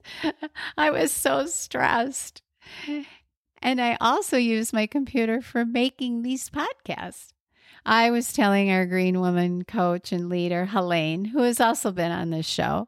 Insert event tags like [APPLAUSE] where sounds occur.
[LAUGHS] I was so stressed. And I also use my computer for making these podcasts. I was telling our Green Woman coach and leader, Helene, who has also been on this show,